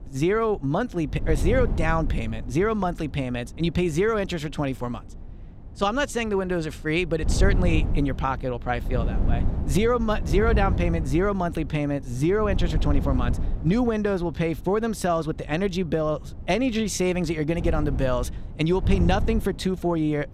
zero monthly or zero down payment, zero monthly payments and you pay zero interest for 24 months so i'm not saying the windows are free but it's certainly in your pocket it'll probably feel that way zero, mo- zero down payment zero monthly payments, zero interest for 24 months new windows will pay for themselves with the energy bills, energy savings that you're going to get on the bills and you will pay nothing for two four year,